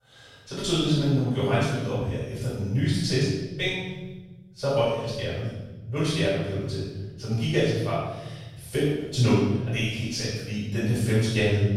så betød det simpelthen, at når man gjorde regnstykket op her efter den nyeste test, BING! Så røg alle stjernerne. 0 stjerner blev det til. Så den gik altså fra 5 til 0, og det er ikke helt sandt, fordi den der